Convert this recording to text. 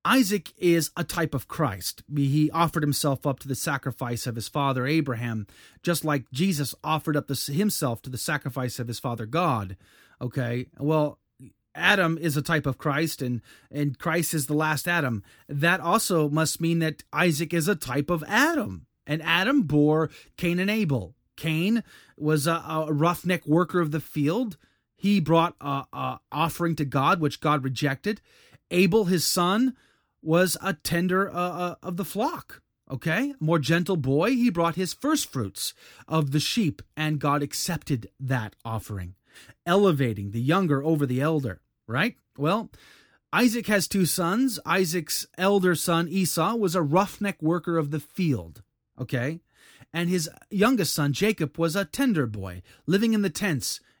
isaac is a type of christ. he offered himself up to the sacrifice of his father abraham, just like jesus offered up himself to the sacrifice of his father god. okay, well, adam is a type of christ, and, and christ is the last adam. that also must mean that isaac is a type of adam. and adam bore cain and abel. cain was a, a roughneck worker of the field. he brought a, a offering to god, which god rejected. abel, his son, was a tender uh, of the flock, okay? More gentle boy. He brought his first fruits of the sheep, and God accepted that offering, elevating the younger over the elder, right? Well, Isaac has two sons. Isaac's elder son, Esau, was a roughneck worker of the field, okay? And his youngest son, Jacob, was a tender boy living in the tents.